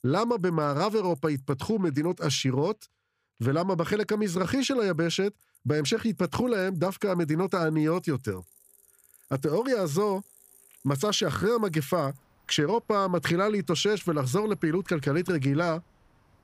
למה במערב אירופה התפתחו מדינות עשירות, ולמה בחלק המזרחי של היבשת בהמשך התפתחו להם דווקא המדינות העניות יותר. התיאוריה הזו מצאה שאחרי המגפה, כשאירופה מתחילה להתאושש ולחזור לפעילות כלכלית רגילה,